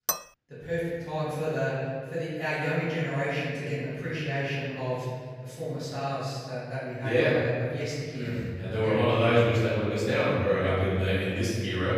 the perfect time for the for the our younger generation to get an appreciation of. The former stars that, that we had yeah. uh, of yesteryear. and there were yeah. a lot of those which they would have missed out on growing up in uh, in this era. Uh,